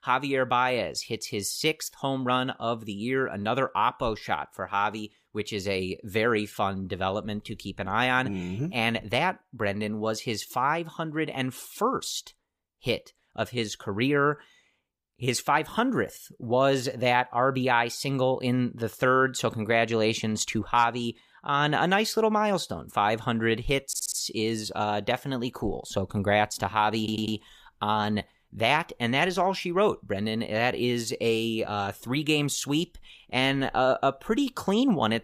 Javier Baez hits his sixth home run of the year, another Oppo shot for Javi, which is a very fun development to keep an eye on. Mm-hmm. And that, Brendan, was his 501st hit of his career. His 500th was that RBI single in the third. So congratulations to Javi on a nice little milestone. 500 hits is uh, definitely cool. So congrats to Javi on. That and that is all she wrote, Brendan. That is a uh, three-game sweep and a, a pretty clean one